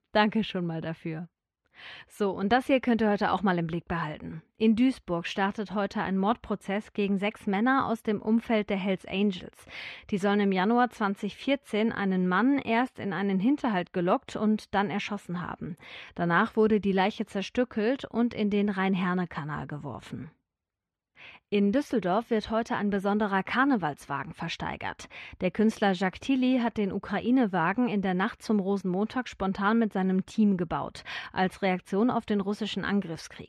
Danke schon mal dafür. So, und das hier könnt ihr heute auch mal im Blick behalten. In Duisburg startet heute ein Mordprozess gegen sechs Männer aus dem Umfeld der Hells Angels. Die sollen im Januar 2014 einen Mann erst in einen Hinterhalt gelockt und dann erschossen haben. Danach wurde die Leiche zerstückelt und in den Rhein-Herne-Kanal geworfen. In Düsseldorf wird heute ein besonderer Karnevalswagen versteigert. Der Künstler Jacques Tilly hat den Ukraine-Wagen in der Nacht zum Rosenmontag spontan mit seinem Team gebaut, als Reaktion auf den russischen